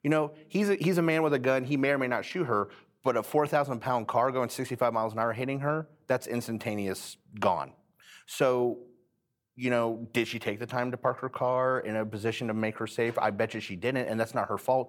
You know, he's a, he's a man with a gun. He may or may not shoot her, but a 4,000 pound car going 65 miles an hour hitting her, that's instantaneous gone. So, you know, did she take the time to park her car in a position to make her safe? I bet you she didn't. And that's not her